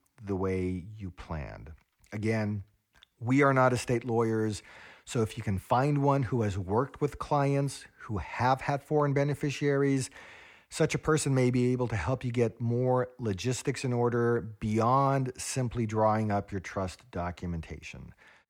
the way you planned. Again, we are not estate lawyers, so if you can find one who has worked with clients who have had foreign beneficiaries, such a person may be able to help you get more logistics in order beyond simply drawing up your trust documentation.